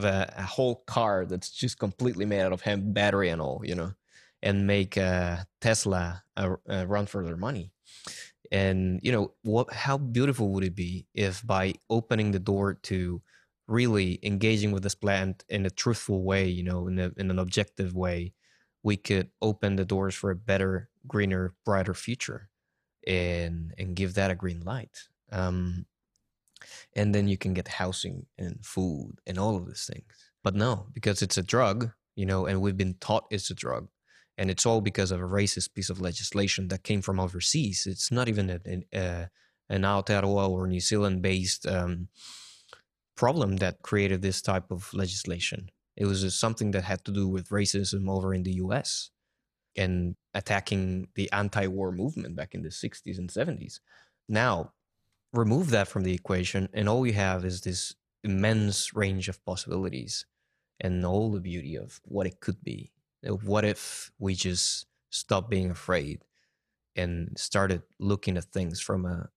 a, a whole car that's just completely made out of hemp battery and all, you know, and make uh, Tesla a, a run for their money. And you know, what? How beautiful would it be if by opening the door to really engaging with this plant in a truthful way, you know, in, a, in an objective way, we could open the doors for a better, greener, brighter future, and and give that a green light. Um and then you can get housing and food and all of these things. But no, because it's a drug, you know, and we've been taught it's a drug. And it's all because of a racist piece of legislation that came from overseas. It's not even an, an, uh, an Aotearoa or New Zealand based um, problem that created this type of legislation. It was just something that had to do with racism over in the US and attacking the anti war movement back in the 60s and 70s. Now, Remove that from the equation, and all you have is this immense range of possibilities, and all the beauty of what it could be. What if we just stop being afraid and started looking at things from